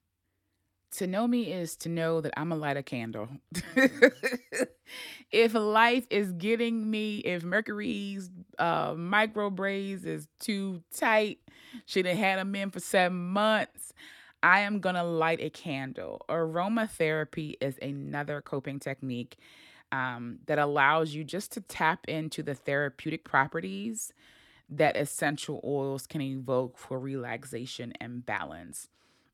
To know me is to know that I'm a light a candle. if life is getting me, if Mercury's uh, micro braids is too tight. She didn't had them in for seven months. I am going to light a candle. Aromatherapy is another coping technique um, that allows you just to tap into the therapeutic properties that essential oils can evoke for relaxation and balance.